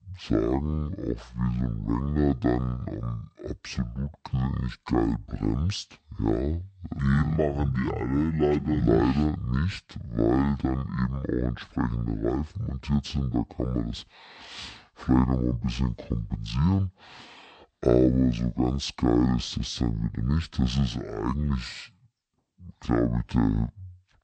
sagen, auch wie so ein Wrangler dann absolut gesehen nicht geil bremst. Nee, ja, äh, machen die alle leider, leider nicht. Leider nicht, weil dann eben auch entsprechende Reifen montiert sind. Da kann man das vielleicht noch mal ein bisschen kompensieren. Aber so ganz geil ist das dann wieder nicht. Das ist eigentlich glaube ich, der,